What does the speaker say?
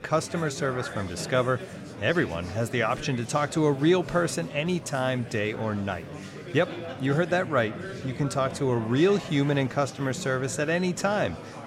customer service from Discover, everyone has the option to talk to a real person anytime, day or night. Yep. You heard that right. You can talk to a real human and customer service at any time.